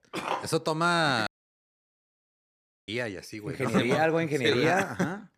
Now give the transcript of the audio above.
eso toma. revía y así, güey. Ingeniería, ¿no? ¿Algo? algo, ingeniería? Sí, Ajá.